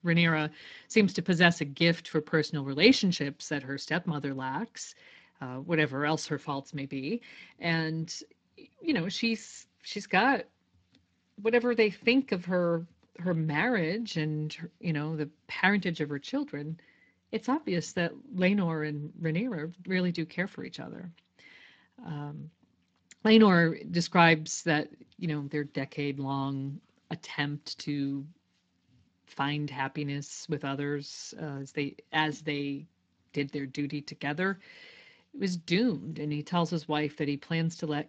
Rhaenyra seems to possess a gift for personal relationships that her stepmother lacks. Uh, whatever else her faults may be, and you know she's she's got whatever they think of her her marriage and you know the parentage of her children it's obvious that lenore and rainier really do care for each other um, lenore describes that you know their decade-long attempt to find happiness with others uh, as they as they did their duty together it was doomed and he tells his wife that he plans to let